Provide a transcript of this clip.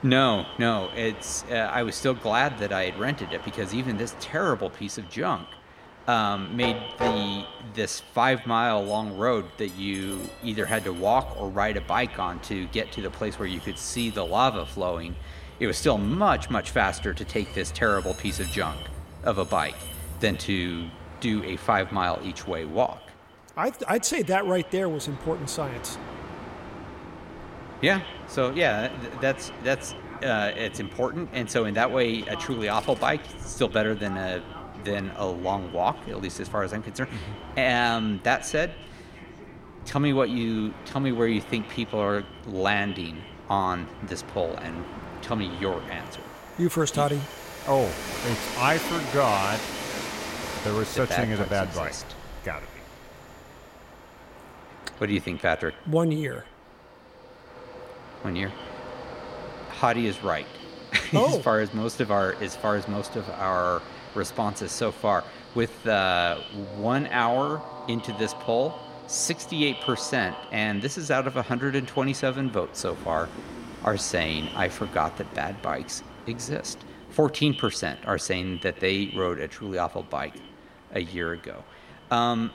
no no it's uh, i was still glad that i had rented it because even this terrible piece of junk um, made the this five mile long road that you either had to walk or ride a bike on to get to the place where you could see the lava flowing it was still much much faster to take this terrible piece of junk of a bike than to do a five mile each way walk i'd, I'd say that right there was important science yeah so yeah that's that's uh it's important and so in that way a truly awful bike still better than a than a long walk, at least as far as I'm concerned. And mm-hmm. um, that said, tell me what you tell me where you think people are landing on this poll and tell me your answer. You first, Hottie. Oh, it's I forgot there was the such thing as a bad exist. bike. Gotta be. What do you think, Patrick? One year. One year. Hottie is right. Oh. as far as most of our, as far as most of our responses so far, with uh, one hour into this poll, sixty-eight percent, and this is out of one hundred and twenty-seven votes so far, are saying I forgot that bad bikes exist. Fourteen percent are saying that they rode a truly awful bike a year ago. Um,